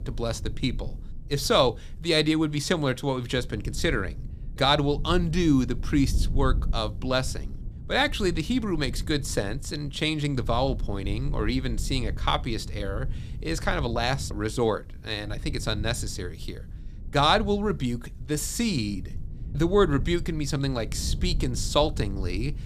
to bless the people. If so, the idea would be similar to what we've just been considering God will undo the priest's work of blessing. But actually, the Hebrew makes good sense, and changing the vowel pointing or even seeing a copyist error is kind of a last resort, and I think it's unnecessary here. God will rebuke the seed. The word rebuke can mean something like speak insultingly,